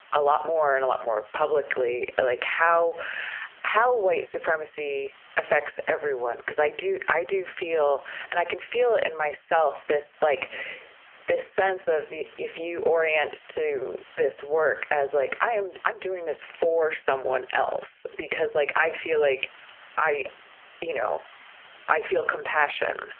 a lot more and a lot more publicly. Like how how white supremacy affects everyone. Cause I do, I do feel and I can feel it in myself, this like this sense of if you orient to this work as like I am I'm doing this for someone else because like I feel like I you know I feel compassion